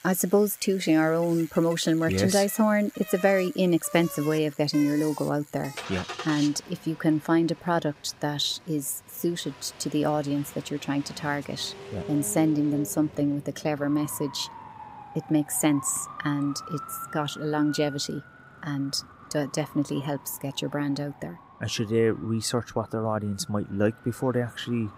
I suppose tooting our own promotional merchandise yes. horn—it's a very inexpensive way of getting your logo out there. Yeah, and if you can find a product that is suited to the audience that you're trying to target, yeah. then sending them something with a clever message—it makes sense, and it's got a longevity, and d- definitely helps get your brand out there should they research what their audience might like before they actually